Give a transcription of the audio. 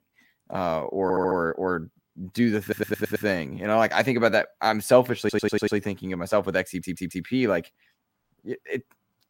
uh, or or do the thing. You know, like I think about that. I'm selfishly thinking of myself with XCP. Like it, it